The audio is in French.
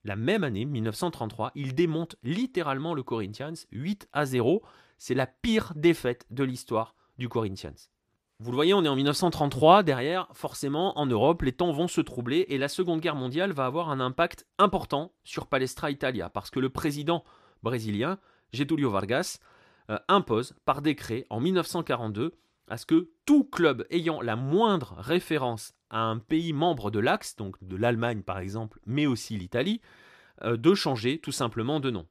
la même année 1933, il démonte littéralement le Corinthians 8 à 0, c'est la pire défaite de l'histoire du Corinthians. Vous le voyez, on est en 1933, derrière forcément en Europe, les temps vont se troubler et la Seconde Guerre mondiale va avoir un impact important sur Palestra Italia parce que le président brésilien Getúlio Vargas impose par décret en 1942 à ce que tout club ayant la moindre référence à un pays membre de l'axe donc de l'Allemagne par exemple mais aussi l'Italie euh, de changer tout simplement de nom.